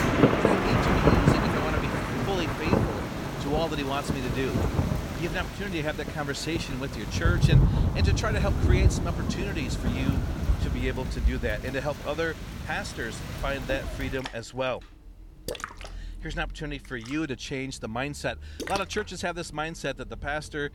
that I need to be using if I want to be fully faithful to all that He wants me to do. You have an opportunity to have that conversation with your church and, and to try to help create some opportunities for you to be able to do that and to help other pastors find that freedom as well. Here's an opportunity for you to change the mindset. A lot of churches have this mindset that the pastor,